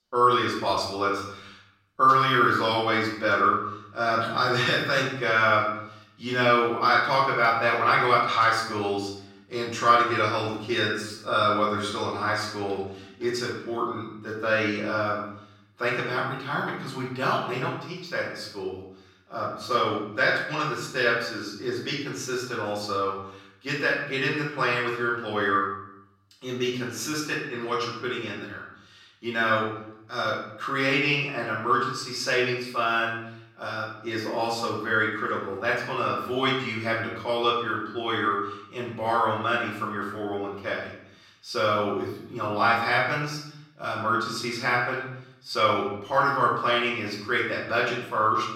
early as possible that's earlier is always better uh, I, I think uh, you know i talk about that when i go out to high schools and try to get a hold of kids uh, while they're still in high school it's important that they um, think about retirement because we don't and they don't teach that in school uh, so that's one of the steps is is be consistent also get that get in the plan with your employer and be consistent in what you're putting in there you know uh, creating an emergency savings fund uh, is also very critical that's going to avoid you having to call up your employer and borrow money from your 401k so if you know life happens uh, emergencies happen so part of our planning is create that budget first